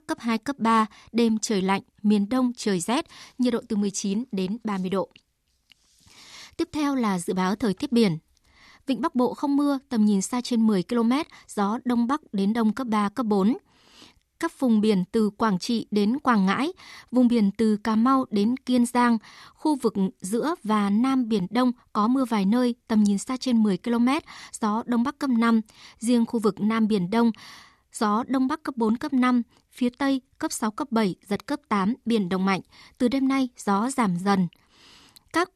cấp 2 cấp 3, đêm trời lạnh, miền Đông trời rét, nhiệt độ từ 19 đến 30 độ. Tiếp theo là dự báo thời tiết biển. Vịnh Bắc Bộ không mưa, tầm nhìn xa trên 10 km, gió đông bắc đến đông cấp 3, cấp 4. Các vùng biển từ Quảng Trị đến Quảng Ngãi, vùng biển từ Cà Mau đến Kiên Giang, khu vực giữa và nam biển đông có mưa vài nơi, tầm nhìn xa trên 10 km, gió đông bắc cấp 5. Riêng khu vực nam biển đông, gió đông bắc cấp 4, cấp 5, phía tây cấp 6, cấp 7, giật cấp 8, biển đông mạnh. Từ đêm nay, gió giảm dần các